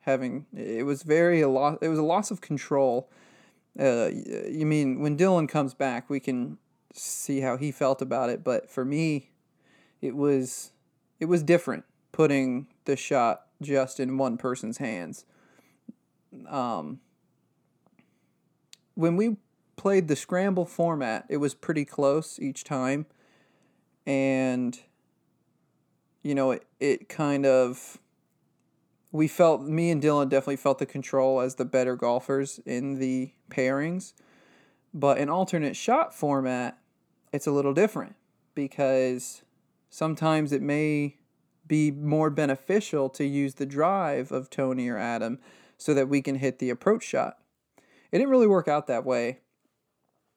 having it was very a it was a loss of control you uh, I mean when Dylan comes back we can see how he felt about it but for me it was it was different putting the shot just in one person's hands. Um, when we played the scramble format, it was pretty close each time. And, you know, it, it kind of, we felt, me and Dylan definitely felt the control as the better golfers in the pairings. But in alternate shot format, it's a little different because sometimes it may be more beneficial to use the drive of Tony or Adam so that we can hit the approach shot. It didn't really work out that way.